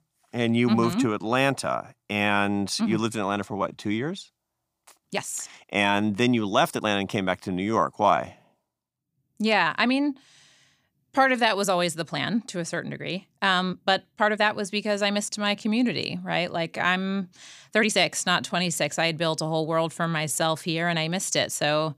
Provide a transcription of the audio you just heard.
and you mm-hmm. moved to Atlanta and mm-hmm. you lived in Atlanta for what, two years? Yes. And then you left Atlanta and came back to New York. Why? Yeah, I mean, part of that was always the plan to a certain degree. Um, but part of that was because I missed my community, right? Like, I'm 36, not 26. I had built a whole world for myself here, and I missed it. So,